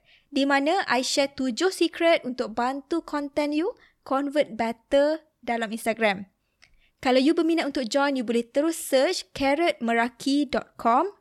Di mana I share tujuh secret untuk bantu konten you convert better dalam Instagram. Kalau you berminat untuk join, you boleh terus search carrotmeraki.com